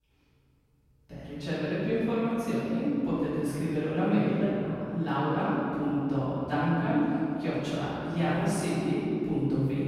Per ricevere più informazioni, potete scrivere una mail a